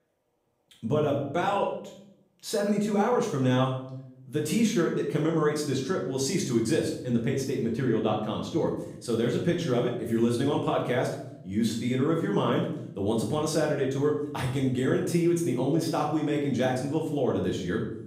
But about seventy-two hours from now the t-shirt that commemorates this trip will cease to exist in the patestatematerial.com store so there's a picture of it if you're listening on podcast use theater of your mind the once upon a saturday tour i can guarantee you it's the only stop we make in jacksonville florida this year